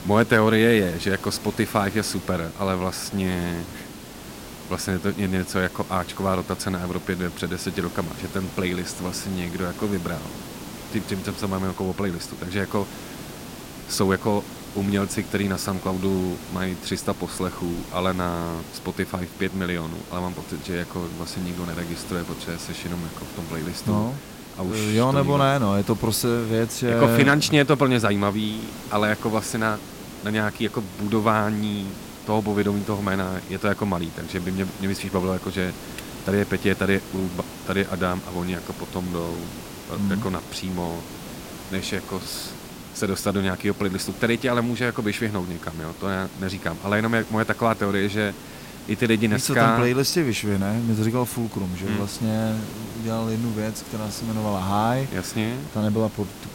moje teorie je, že jako Spotify je super, ale vlastně... Vlastně to je to něco jako Ačková rotace na Evropě dvě před deseti rokama, že ten playlist vlastně někdo jako vybral. tím, tím, tím se máme jako o playlistu, takže jako jsou jako umělci, kteří na Soundcloudu mají 300 poslechů, ale na Spotify v 5 milionů, ale mám pocit, že jako vlastně nikdo neregistruje, potřebuje seš jenom jako v tom playlistu. No, A už jo to nebo je... ne, no je to prostě věc, že... Jako finančně je to plně zajímavý, ale jako vlastně na, na nějaký jako budování toho povědomí toho jména, je to jako malý, takže by mě mi mě bavilo jakože jako, že tady je Petě, tady je, Urba, tady je Adam a oni jako potom jdou hmm. jako napřímo, než jako s se dostat do nějakého playlistu, který tě ale může jako vyšvihnout někam, jo? to já neříkám. Ale jenom moje taková teorie, že i ty lidi dneska... Víš, co ty playlisty vyšvihne? ne? to říkal Fulcrum, že hmm. vlastně udělal jednu věc, která se jmenovala High. Jasně. Ta nebyla pod,